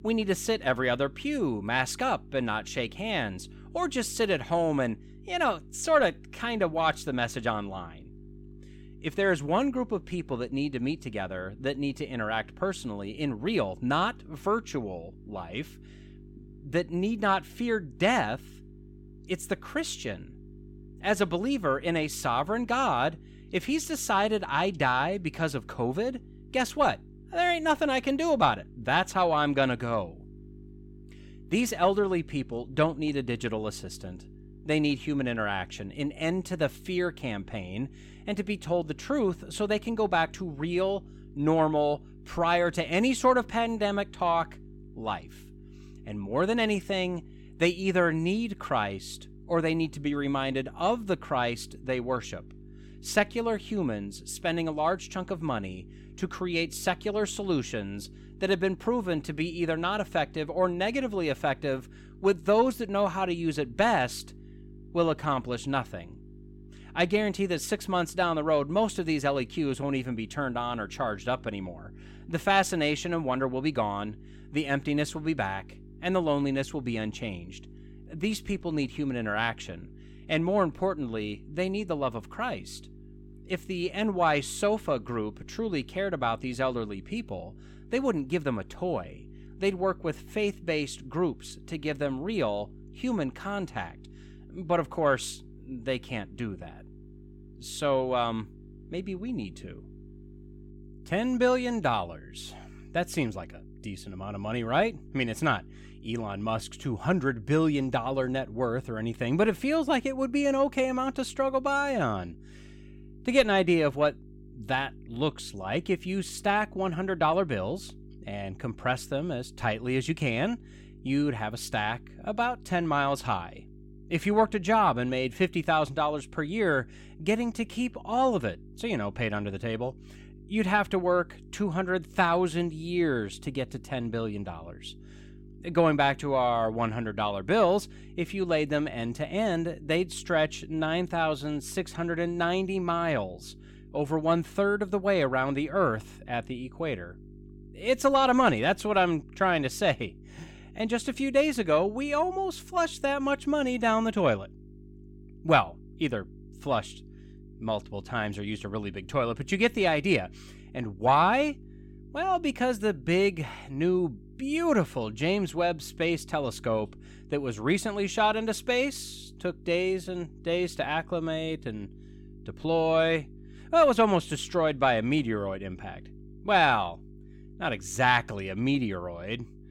we need to sit every other pew, mask up and not shake hands, or just sit at home and, you know, sort of kind of watch the message online. If there is one group of people that need to meet together, that need to interact personally in real, not virtual life, that need not fear death, it's the Christian. As a believer in a sovereign God, if he's decided I die because of COVID, guess what? There ain't nothing I can do about it. That's how I'm going to go. These elderly people don't need a digital assistant. They need human interaction, an end to the fear campaign, and to be told the truth so they can go back to real, normal, prior to any sort of pandemic talk, life. And more than anything, they either need Christ or they need to be reminded of the Christ they worship. Secular humans spending a large chunk of money to create secular solutions that have been proven to be either not effective or negatively effective with those that know how to use it best will accomplish nothing. I guarantee that six months down the road, most of these LEQs won't even be turned on or charged up anymore. The fascination and wonder will be gone, the emptiness will be back, and the loneliness will be unchanged. These people need human interaction and more importantly they need the love of christ if the ny sofa group truly cared about these elderly people they wouldn't give them a toy they'd work with faith based groups to give them real human contact but of course they can't do that so um maybe we need to 10 billion dollars that seems like a decent amount of money right i mean it's not Elon Musk's $200 billion net worth or anything, but it feels like it would be an okay amount to struggle by on. To get an idea of what that looks like, if you stack $100 bills and compress them as tightly as you can, you'd have a stack about 10 miles high. If you worked a job and made $50,000 per year, getting to keep all of it, so you know, paid under the table, you'd have to work 200,000 years to get to $10 billion. Going back to our $100 bills, if you laid them end to end, they'd stretch 9,690 miles over one third of the way around the Earth at the equator. It's a lot of money. That's what I'm trying to say. And just a few days ago, we almost flushed that much money down the toilet. Well, either flushed multiple times or used a really big toilet, but you get the idea. And why? Well, because the big, new, beautiful James Webb Space Telescope that was recently shot into space took days and days to acclimate and deploy. Well, it was almost destroyed by a meteoroid impact. Well, not exactly a meteoroid.